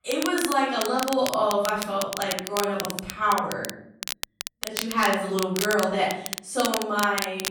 it was like a level of i felt like growing up of power that you had as a little girl that some of my